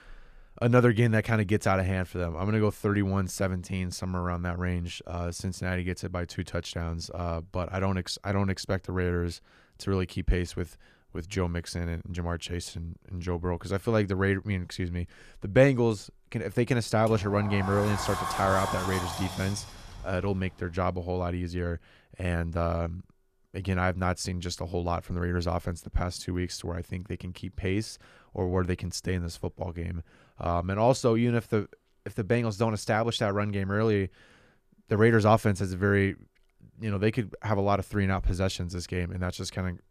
another game that kind of gets out of hand for them. I'm gonna go 31-17, somewhere around that range. Uh, Cincinnati gets it by two touchdowns, uh, but I don't, ex- I don't expect the Raiders to really keep pace with with Joe Mixon and Jamar Chase and, and Joe Burrow because I feel like the Raiders, I mean, excuse me, the Bengals can if they can establish a run game early and start to tire out that Raiders defense, uh, it'll make their job a whole lot easier and. Um, Again, I've not seen just a whole lot from the Raiders offense the past two weeks to where I think they can keep pace or where they can stay in this football game. Um, and also, even if the if the Bengals don't establish that run game early, the Raiders offense is very, you know, they could have a lot of three and out possessions this game. And that's just kind